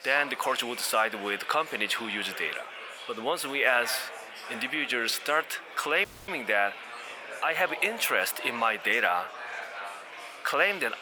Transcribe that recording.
then the courts would side with companies who use data. But once we as individuals start claiming that I have interest in my data, claim that